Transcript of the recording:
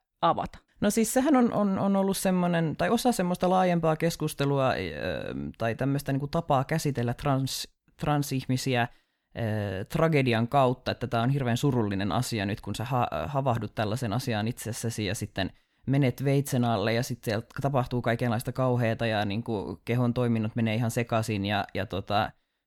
avata. No siis sehän on, on, on ollut semmoinen, tai osa semmoista laajempaa keskustelua tai tämmöistä niin tapaa käsitellä trans transihmisiä eh, tragedian kautta, että tämä on hirveän surullinen asia nyt, kun sä ha- havahdut tällaisen asian itsessäsi ja sitten menet veitsen alle ja sitten tapahtuu kaikenlaista kauheita ja niin kuin kehon toiminnot menee ihan sekaisin ja, ja tota,